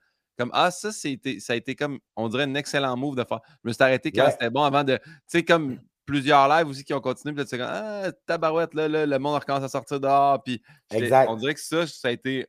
comme, ah, ça, été, ça a été comme, on dirait, un excellent move de faire. Je me suis arrêté quand ouais. c'était bon avant de, tu sais, comme plusieurs lives aussi qui ont continué. Puis là, tu ah, tabarouette, là, là, le monde recommence à sortir dehors. Puis, exact. on dirait que ça, ça a été